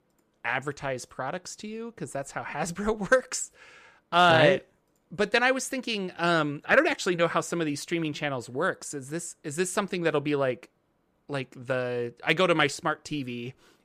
advertise products to you cuz that's how Hasbro works. Right. Uh, but then I was thinking um, I don't actually know how some of these streaming channels works. Is this is this something that'll be like like the I go to my smart TV